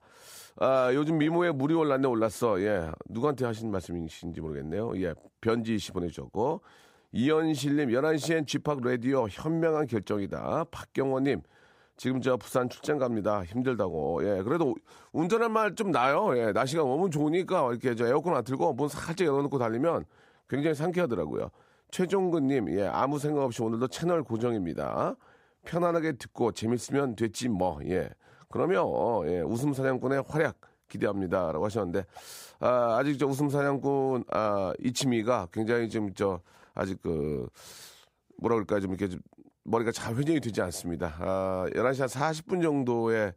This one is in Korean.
아, 요즘 미모에 물이 올랐네 올랐어. 예, 누구한테 하신 말씀이신지 모르겠네요. 예, 변지씨 보내주셨고이현실님 11시엔 집팍 라디오 현명한 결정이다. 박경원님 지금, 저, 부산 출장 갑니다. 힘들다고. 예. 그래도, 운전할 말좀 나요. 예. 날씨가 너무 좋으니까, 이렇게, 저, 에어컨 안틀고문 살짝 열어놓고 달리면, 굉장히 상쾌하더라고요. 최종근님, 예. 아무 생각 없이 오늘도 채널 고정입니다. 편안하게 듣고, 재밌으면 됐지, 뭐. 예. 그러면 예. 웃음사냥꾼의 활약 기대합니다. 라고 하셨는데, 아, 아직 저 웃음사냥꾼, 아, 이치미가 굉장히 지금, 저, 아직 그, 뭐라 그럴까, 좀, 이렇게 좀, 머리가 잘 회전이 되지 않습니다. 아, 11시 한 40분 정도에